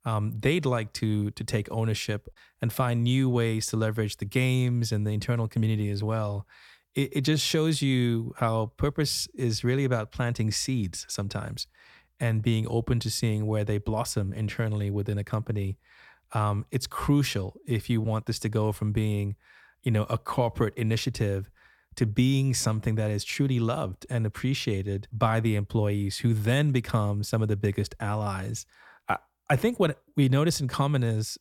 um, they'd like to to take ownership and find new ways to leverage the games and the internal community as well. It, it just shows you how purpose is really about planting seeds sometimes. And being open to seeing where they blossom internally within a company, um, it's crucial if you want this to go from being, you know, a corporate initiative to being something that is truly loved and appreciated by the employees, who then become some of the biggest allies. I, I think what we notice in common is